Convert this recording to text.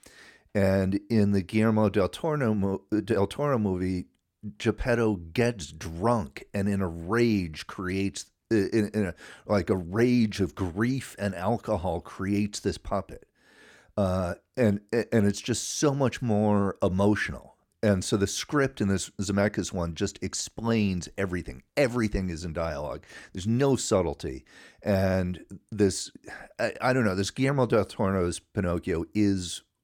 And in the Guillermo del, Torno mo- del Toro movie, Geppetto gets drunk and in a rage creates the in, in a, like a rage of grief and alcohol creates this puppet, uh, and and it's just so much more emotional. And so the script in this Zemeckis one just explains everything. Everything is in dialogue. There's no subtlety. And this, I, I don't know, this Guillermo del Toro's Pinocchio is